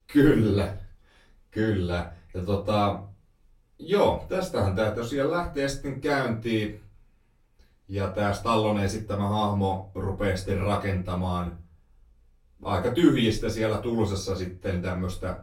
Kyllä, kyllä. Ja tota, joo, tästähän tämä tosiaan lähtee sitten käyntiin. Ja tämä Stallonen esittämä hahmo rupeaa sitten rakentamaan aika tyhjistä siellä tulosessa sitten tämmöistä